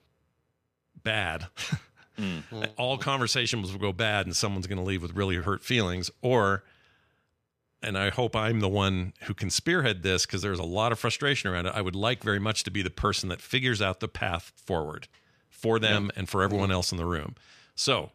bad. mm-hmm. All conversations will go bad and someone's going to leave with really hurt feelings or and I hope I'm the one who can spearhead this because there's a lot of frustration around it. I would like very much to be the person that figures out the path forward for them yeah. and for everyone yeah. else in the room. So